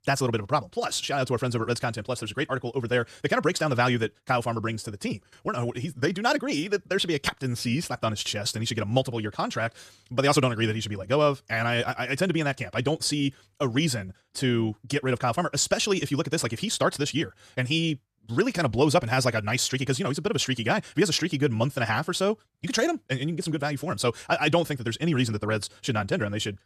That's a little bit of a problem. Plus, shout out to our friends over at Red's Content. Plus, there's a great article over there that kind of breaks down the value that Kyle Farmer brings to the team. we are not—he's—they do not agree that there should be a captaincy slapped on his chest and he should get a multiple-year contract, but they also don't agree that he should be let go of. And I—I I, I tend to be in that camp. I don't see a reason to get rid of Kyle Farmer, especially if you look at this like if he starts this year and he really kind of blows up and has like a nice streaky because you know he's a bit of a streaky guy. If he has a streaky good month and a half or so, you could trade him and, and you can get some good value for him. So I, I don't think that there's any reason that the Reds should not intend to him. They should